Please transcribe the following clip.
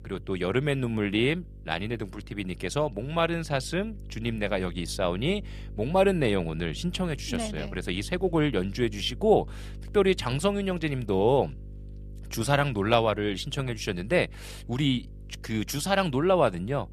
그리고 또 여름의 눈물님 라니네등불 t v 님께서 목마른 사슴 주님 내가 여기 있사오니 목마른 내용 오늘 신청해주셨어요. 그래서 이 세곡을 연주해 주시고 특별히 장성윤 형제님도 주사랑 놀라와를 신청해주셨는데 우리 그 주사랑 놀라와는요